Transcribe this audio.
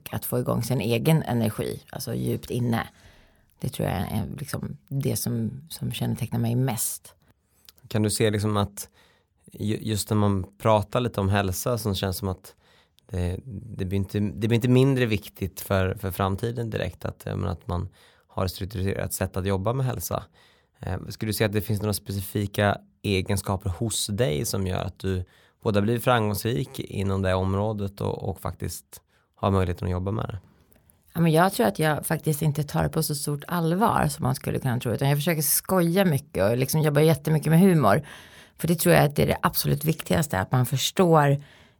att få igång sin egen energi alltså djupt inne det tror jag är liksom det som, som kännetecknar mig mest kan du se liksom att just när man pratar lite om hälsa så känns det som att det, det, blir inte, det blir inte mindre viktigt för, för framtiden direkt att, att man har ett strukturerat sätt att jobba med hälsa skulle du säga att det finns några specifika egenskaper hos dig som gör att du och det har framgångsrik inom det området och, och faktiskt ha möjligheten att jobba med det. Jag tror att jag faktiskt inte tar det på så stort allvar som man skulle kunna tro. Utan jag försöker skoja mycket och liksom jobbar jättemycket med humor. För det tror jag att det är det absolut viktigaste. Att man förstår